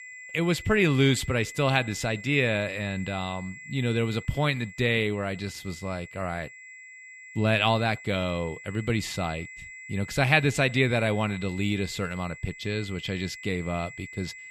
It was pretty loose, but I still had this idea, and um, you know, there was a point in the day where I just was like, "All right, let all that go." Everybody psyched, you know, because I had this idea that I wanted to lead a certain amount of pitches, which I just gave up because